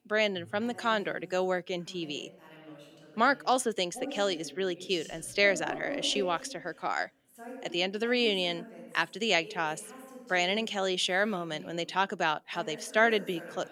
Brandon from the condor to go work in TV. Mark also thinks that Kelly is really cute and stares at her as she walks to her car. At the end of the reunion, after the egg toss, Brandon and Kelly share a moment when they talk about how they've started be cl-